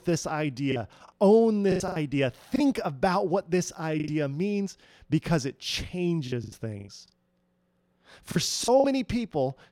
this idea, own this idea, think about what this idea means because it changes things. For so many people,